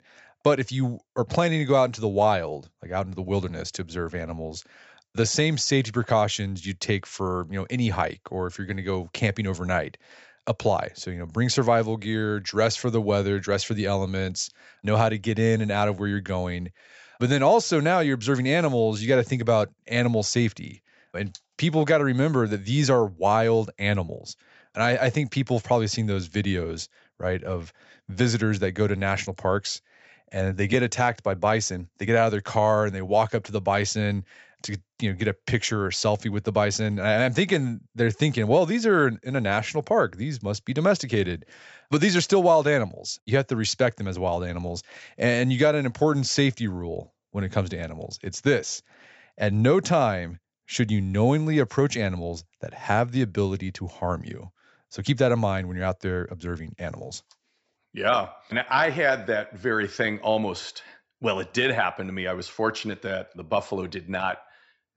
but if you are planning to go out into the wild, like out into the wilderness to observe animals, the same safety precautions you take for you know any hike, or if you're going to go camping overnight. Apply. So, you know, bring survival gear, dress for the weather, dress for the elements, know how to get in and out of where you're going. But then also, now you're observing animals, you got to think about animal safety. And people got to remember that these are wild animals. And I, I think people have probably seen those videos, right, of visitors that go to national parks and they get attacked by bison. They get out of their car and they walk up to the bison. To you know, get a picture or selfie with the bison. And I'm thinking they're thinking, well, these are in a national park. These must be domesticated. But these are still wild animals. You have to respect them as wild animals. And you got an important safety rule when it comes to animals. It's this at no time should you knowingly approach animals that have the ability to harm you. So keep that in mind when you're out there observing animals. Yeah. And I had that very thing almost, well, it did happen to me. I was fortunate that the buffalo did not